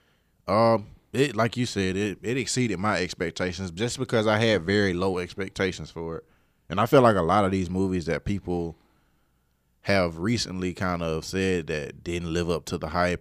um, uh, it, like you said, it-, it exceeded my expectations just because I had very low expectations for it. And I feel like a lot of these movies that people, have recently kind of said that didn't live up to the